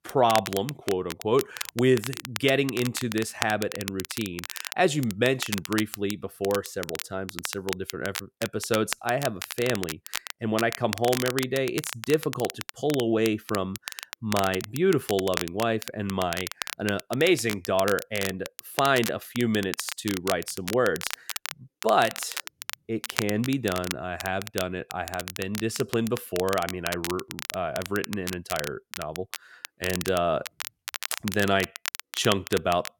problem, quote unquote, with getting into this habit and routine. As you mentioned briefly before, several times in several different episodes, I have a family, and when I come home every day, it's difficult to pull away from my beautiful, loving wife and my an amazing daughter and find a few minutes to write some words, but. It can be done. I have done it. I have been disciplined before. I mean, I uh, I've written an entire novel, and uh, then I chunked about